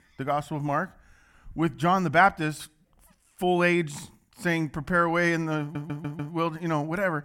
the gospel of mark with john the baptist full age Saying prepare way in the world, you know whatever,